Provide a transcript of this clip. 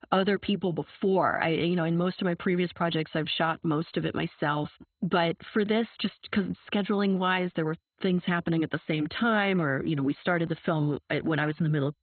other people before. I, you know, in most of my previous projects, I've shot most of it myself. But for this, just because scheduling wise, there were things happening at the same time, or you know, we started the film when I was in the middle of